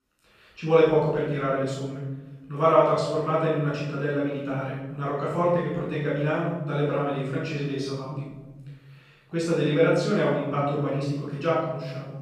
Ci vuole poco per tirare le somme. Novara va trasformata in una cittadella militare, una roccaforte che protegga Milano dalle brame dei francesi e dei sabaudi. Questa deliberazione ha un impatto urbanistico che già conosciamo: